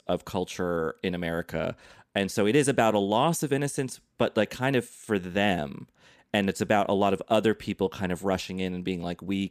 of culture in America. And so it is about a loss of innocence, but like kind of for them. And it's about a lot of other people kind of rushing in and being like, we